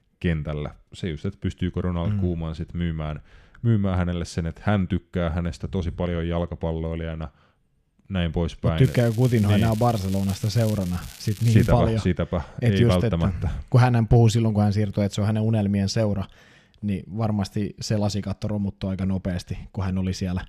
kentällä. Se just, että pystyy koronaa mm. kuumaan sit myymään, myymään hänelle sen, että hän tykkää hänestä tosi paljon jalkapalloilijana näin poispäin. päin no, tykkää jo kutinhoina niin. Barcelonasta seurana. Sitten niin sitäpä, paljon. sitäpä et ei just välttämättä. Et, kun hän puhuu silloin, kun hän siirtyi, että se on hänen unelmien seura, niin varmasti se lasikatto romuttoi aika nopeasti, kun hän oli siellä